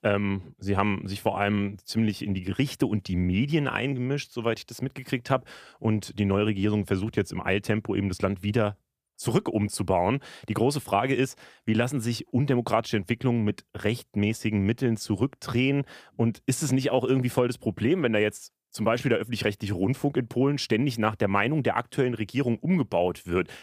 Ähm, sie haben sich vor allem ziemlich in die Gerichte und die Medien eingemischt, soweit ich das mitgekriegt habe. Und die neue Regierung versucht jetzt im Eiltempo eben das Land wieder zurück umzubauen. Die große Frage ist, wie lassen sich undemokratische Entwicklungen mit rechtmäßigen Mitteln zurückdrehen? Und ist es nicht auch irgendwie voll das Problem, wenn da jetzt zum Beispiel der öffentlich-rechtliche Rundfunk in Polen ständig nach der Meinung der aktuellen Regierung umgebaut wird.